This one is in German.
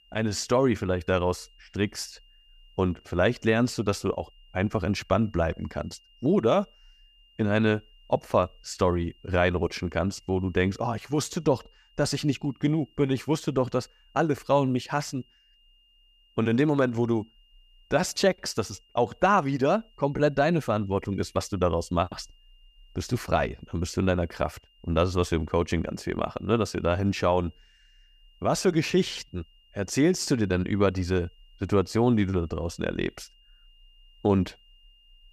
eine Story vielleicht daraus strickst. Und vielleicht lernst du, dass du auch einfach entspannt bleiben kannst oder in eine Opfer-Story reinrutschen kannst, wo du denkst: Oh, ich wusste doch, dass ich nicht gut genug bin. Ich wusste doch, dass alle Frauen mich hassen. Und in dem Moment, wo du das checkst, dass es auch da wieder komplett deine Verantwortung ist, was du daraus machst, bist du frei. Dann bist du in deiner Kraft. Und das ist, was wir im Coaching ganz viel machen, dass wir da hinschauen, was für Geschichten erzählst du dir denn über diese Situation, die du da draußen erlebst. Und